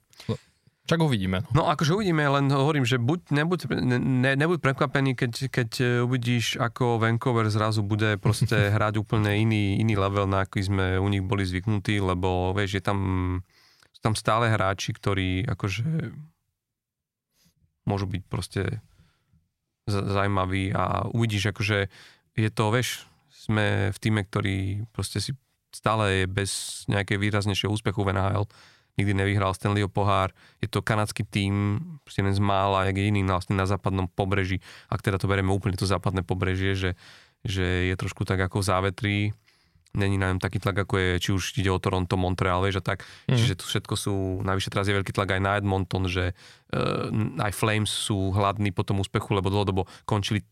Čak ho vidíme. No akože uvidíme, len hovorím, že buď nebuď, ne, nebuď prekvapený, keď, keď uvidíš, ako Vancouver zrazu bude proste hrať úplne iný, iný level, na aký sme u nich boli zvyknutí, lebo vieš, je tam, tam stále hráči, ktorí akože môžu byť proste zaujímaví a uvidíš, akože je to, vieš, sme v týme, ktorý proste si stále je bez nejaké výraznejšieho úspechu v NHL, nikdy nevyhral Stanleyho pohár, je to kanadský tým, proste jeden z mála, jak jediný na, západnom pobreží, ak teda to bereme úplne to západné pobrežie, že, že je trošku tak ako závetrí, není na taký tlak, ako je, či už ide o Toronto, Montreal, veže tak, mm-hmm. čiže tu všetko sú, najvyššie teraz je veľký tlak aj na Edmonton, že e, aj Flames sú hladní po tom úspechu, lebo dlhodobo končili